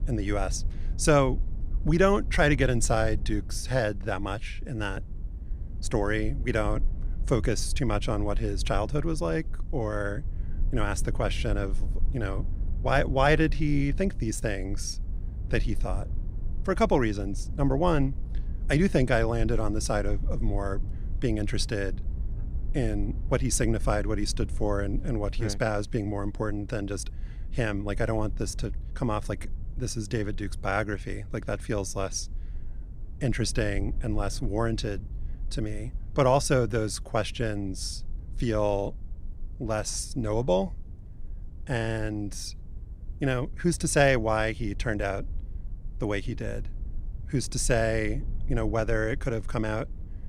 in the U.S. So we don't try to get inside Duke's head that much in that story. We don't focus too much on what his childhood was like, or you know, ask the question of you know why why did he think these things that he thought. For a couple reasons. Number one, I do think I landed on the side of, of more being interested in what he signified, what he stood for, and, and what he right. espoused being more important than just him. Like I don't want this to come off like this is David Duke's biography. Like that feels less interesting and less warranted to me. But also those questions feel less knowable. And you know, who's to say why he turned out the way he did who's to say you know whether it could have come out